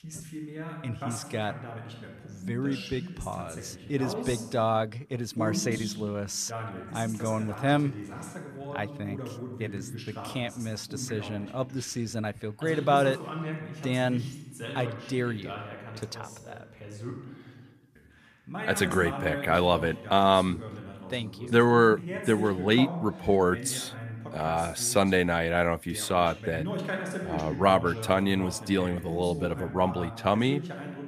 and he's got very big paws. It is big dog. It is Mercedes Lewis. I'm going with him. I think it is the can't miss decision of the season. I feel great about it. Dan, I dare you to top that. That's a great pick. I love it. Um, Thank you. There were there were late reports. Uh, Sunday night, I don't know if you saw it that uh, Robert Tunyon was dealing with a little bit of a rumbly tummy.